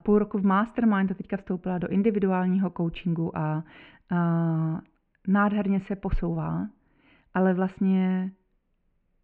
půl roku v Mastermind a teďka vstoupila do individuálního coachingu a, a nádherně se posouvá. Ale vlastně